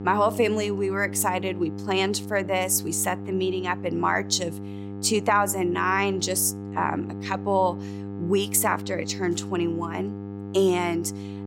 My whole family—we were excited. We planned for this. We set the meeting up in March of 2009, just um, a couple weeks after I turned 21. And